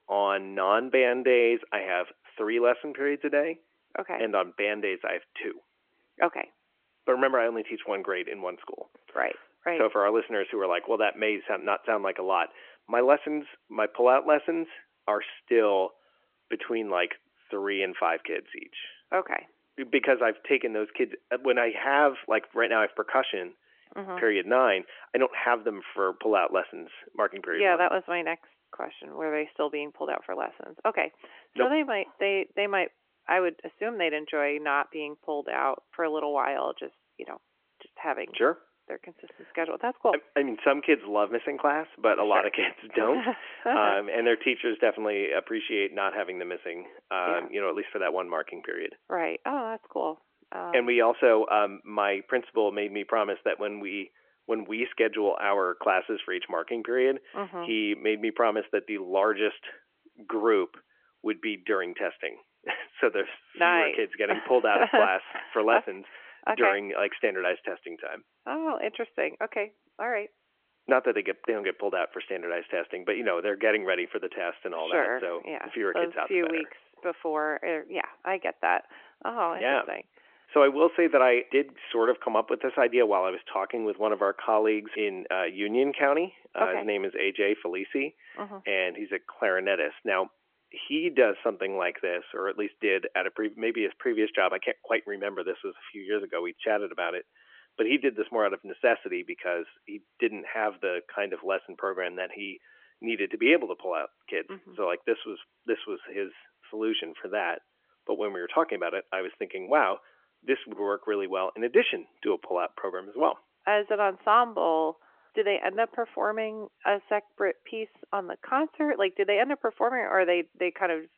on non-band days, I have 3 lesson periods a day. Okay. And on band days, I have 2. Okay. But remember I only teach one grade in one school. Right. Right. So for our listeners who are like, "Well, that may sound not sound like a lot." My lessons, my pull-out lessons are still between like 3 and 5 kids each. Okay. Because I've taken those kids when I have like right now I have percussion Mm-hmm. period nine i don't have them for pull-out lessons marking period yeah nor. that was my next question were they still being pulled out for lessons okay so nope. they might they they might i would assume they'd enjoy not being pulled out for a little while just you know just having sure. their consistent schedule that's cool I, I mean some kids love missing class but for a sure. lot of kids don't um, and their teachers definitely appreciate not having them missing um, yeah. you know at least for that one marking period right oh that's cool um, and we also, um, my principal made me promise that when we when we schedule our classes for each marking period, mm-hmm. he made me promise that the largest group would be during testing, so there's fewer nice. kids getting pulled out of class for lessons okay. during like standardized testing time. Oh, interesting. Okay, all right. Not that they get they don't get pulled out for standardized testing, but you know they're getting ready for the test and all sure. that. So yeah, the fewer Those kids out. Few weeks before, uh, yeah, I get that. Oh, interesting. Yeah. So I will say that I did sort of come up with this idea while I was talking with one of our colleagues in uh, Union County. Uh, okay. His name is AJ Felici, mm-hmm. and he's a clarinetist. Now he does something like this, or at least did at a pre- maybe his previous job. I can't quite remember. This was a few years ago. We chatted about it, but he did this more out of necessity because he didn't have the kind of lesson program that he needed to be able to pull out kids. Mm-hmm. So like this was this was his solution for that. But when we were talking about it, I was thinking, wow this would work really well in addition to a pull-out program as well as an ensemble do they end up performing a separate piece on the concert like do they end up performing or are they they kind of